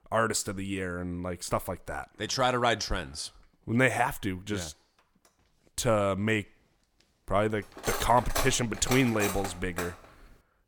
artist of the year and like stuff like that they try to ride trends when they have to just yeah. to make probably the, the competition between labels bigger